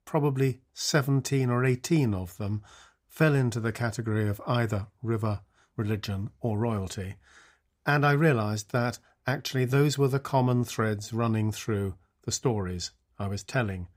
probably 17 or 18 of them fell into the category of either river, religion or royalty. And I realised that actually those were the common threads running through. The stories I was telling.